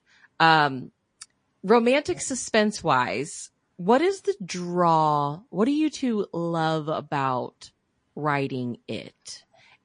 Um, romantic suspense wise. What is the draw? What do you two love about writing it?